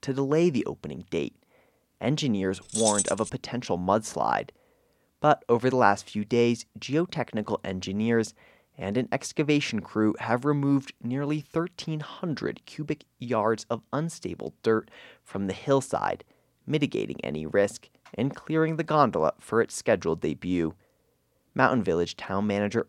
to delay the opening date. Engineers warned of a potential mudslide. But over the last few days, geotechnical engineers, and an excavation crew have removed nearly 1,300 cubic yards of unstable dirt from the hillside, mitigating any risk and clearing the gondola for its scheduled debut. Mountain Village town manager